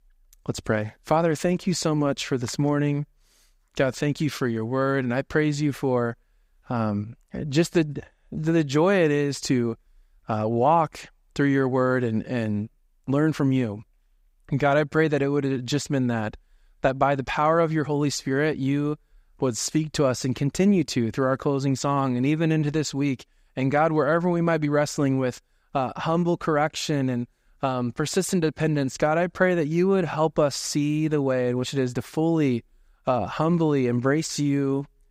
Let's pray. Father, thank you so much for this morning. God, thank you for your word. And I praise you for um, just the the joy it is to uh, walk through your word and, and learn from you. And God, I pray that it would have just been that. That by the power of your Holy Spirit, you would speak to us and continue to through our closing song and even into this week. And God, wherever we might be wrestling with uh, humble correction and um, persistent dependence, God, I pray that you would help us see the way in which it is to fully, uh, humbly embrace you